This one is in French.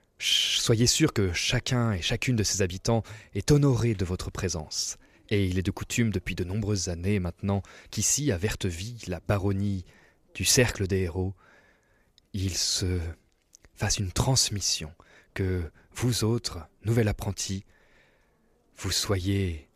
Soyez sûr que chacun et chacune de ses habitants est honoré de votre présence. Et il est de coutume depuis de nombreuses années maintenant qu'ici, à Verteville, la baronnie du cercle des héros, il se fasse une transmission, que vous autres, nouvel apprenti, vous soyez